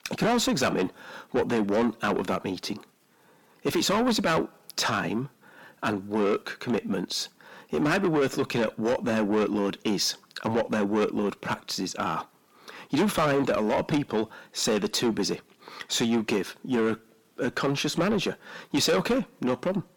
you can also examine what they want out of that meeting. If it's always about time and work commitments, it might be worth looking at what their workload is and what their workload practices are. You do find that a lot of people say they're too busy. So you give. You're a, a conscious manager. You say, OK, no problem.